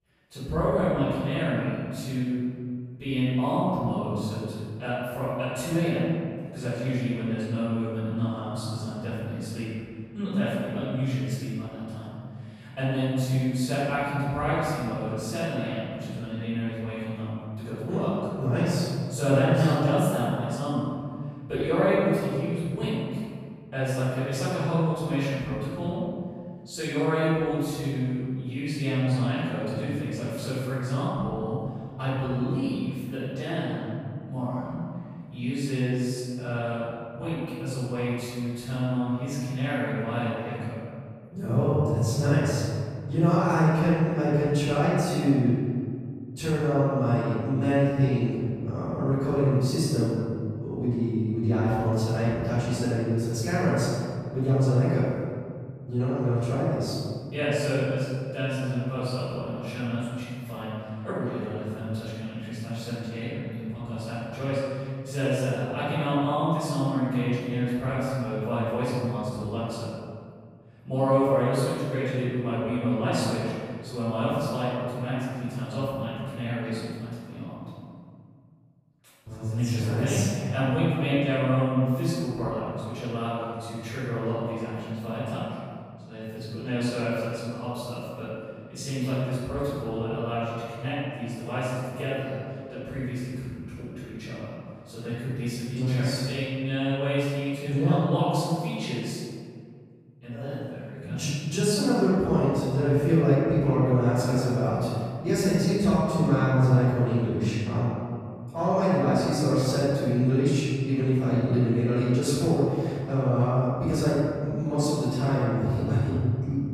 to program my canary to be in armed mode. So t- at fr- at two a.m. because that's usually when there's no movement in the house because I'm definitely asleep. Not definitely, but I'm usually asleep by that time. And then to set back into privacy mode at 7 a.m., which is when Adina is waking up to go to work. Mm. Nice. So nice. that now does that on its own. But you're able to use Wink as like a it's like a home automation protocol. So you're able to use the Amazon Echo to do things. Like so for example, I believe that Dan Moran uses uh, wink as a way to turn on his canary via the echo oh that's nice you know i can i can try to turn on my many thing uh recording system with the with the iphones and ipod touches that i use as cameras with the amazon echo you know i'm gonna try this yeah, so as Dan says in a post that I'll put in our show notes, which you can find at relay.fm slash connector slash 78 or in your podcast app of choice, he says, uh, I can now arm, disarm, or engage Canary's privacy mode via voice commands to Alexa. Moreover, I also integrated it with my Wemo light switch, so when my office light automatically turns off at night, the Canary is automatically armed. So oh, that's, that's an interesting nice. thing. And Wink make their own physical products, which allow you to trigger a lot of these actions via touch. So they're physical, and they also have like some hub stuff. But it seems like this protocol that allows you to connect these devices together that previously couldn't talk to each other. So there could be some interesting nice. uh, ways for you to yeah. unlock some features in uh, there, Verica. J- just another point that I feel like people are gonna ask us about. Yes, I do talk to my Amazon Icon in English. Um, all my devices are set to English, even if I live in Italy, just for uh, because I. Most of the time, I, I